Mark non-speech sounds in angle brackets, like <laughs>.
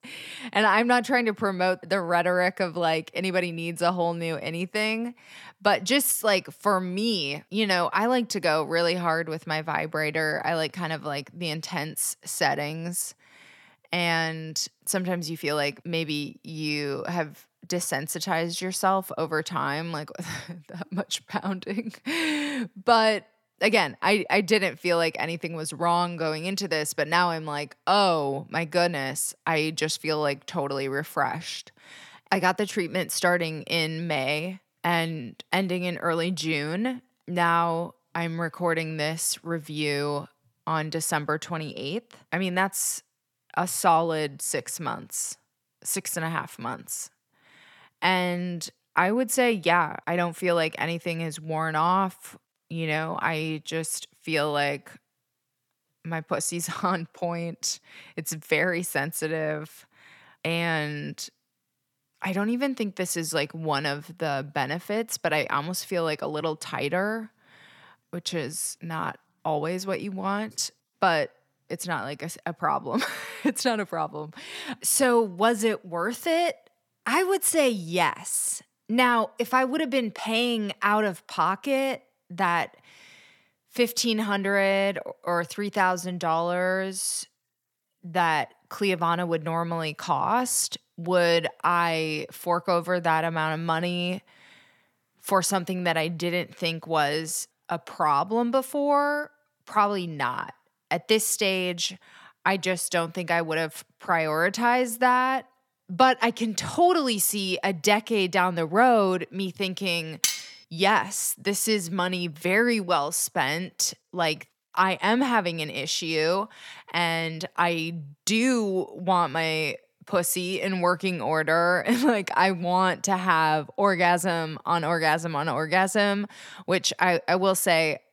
And I'm not trying to promote the rhetoric of like anybody needs a whole new anything, but just like for me, you know, I like to go really hard with my vibrator. I like kind of like the intense settings. And sometimes you feel like maybe you have desensitized yourself over time, like with that much pounding. But Again, I, I didn't feel like anything was wrong going into this, but now I'm like, oh my goodness, I just feel like totally refreshed. I got the treatment starting in May and ending in early June. Now I'm recording this review on December 28th. I mean, that's a solid six months, six and a half months. And I would say, yeah, I don't feel like anything has worn off. You know, I just feel like my pussy's on point. It's very sensitive. And I don't even think this is like one of the benefits, but I almost feel like a little tighter, which is not always what you want, but it's not like a, a problem. <laughs> it's not a problem. So, was it worth it? I would say yes. Now, if I would have been paying out of pocket, that $1,500 or $3,000 that Cleovana would normally cost, would I fork over that amount of money for something that I didn't think was a problem before? Probably not. At this stage, I just don't think I would have prioritized that. But I can totally see a decade down the road me thinking, Yes, this is money very well spent. Like, I am having an issue, and I do want my pussy in working order. <laughs> like, I want to have orgasm on orgasm on orgasm, which I, I will say,